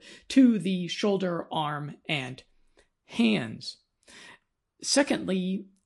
to the shoulder, arm, and hands. Secondly,